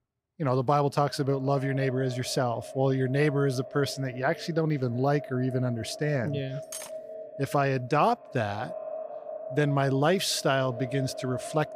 You know the Bible talks about love your neighbor as yourself. Well, your neighbor is a person that you actually don't even like or even understand. Yeah. If I adopt that, then my lifestyle begins to